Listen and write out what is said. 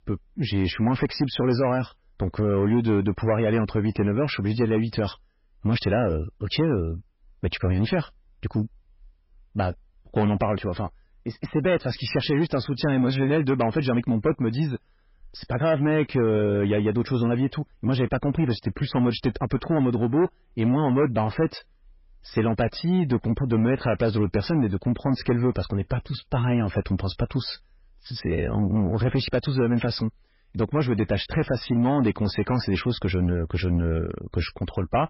peux, j'ai, je suis moins flexible sur les horaires. Donc, euh, au lieu de, de pouvoir y aller entre 8 et 9 heures, je suis obligé d'y aller à 8 heures. Moi, j'étais là, euh, ok. Euh, mais tu peux rien y faire du coup bah pourquoi on en parle tu vois enfin et c'est bête parce qu'il cherchait juste un soutien émotionnel de bah, en fait j'ai envie que mon pote me dise c'est pas grave mec il euh, y, a, y a d'autres choses dans la vie et tout et moi j'avais pas compris parce que j'étais plus en mode j'étais un peu trop en mode robot et moins en mode bah en fait c'est l'empathie de, comp- de me mettre à la place de l'autre personne et de comprendre ce qu'elle veut parce qu'on n'est pas tous pareils en fait on ne pense pas tous c'est, c'est, on, on réfléchit pas tous de la même façon et donc moi je me détache très facilement des conséquences et des choses que je ne que je ne que je contrôle pas